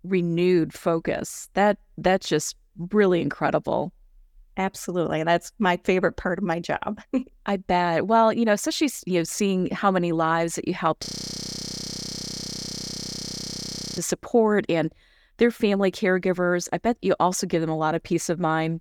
renewed focus. That that's just really incredible. Absolutely, that's my favorite part of my job. I bet. Well, you know, especially you know, seeing how many lives that you help to support and their family caregivers. I bet you also give them a lot of peace of mind